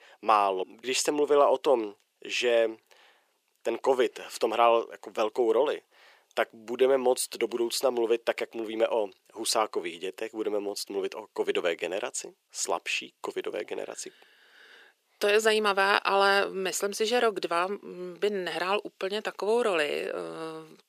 málo. Když jste mluvila o tom, že ten covid v tom hrál jako velkou roli, tak budeme moct do budoucna mluvit tak, jak mluvíme o husákových dětech, budeme moct mluvit o covidové generaci, slabší covidové generaci. To je zajímavé, ale myslím si, že rok dva by nehrál úplně takovou roli.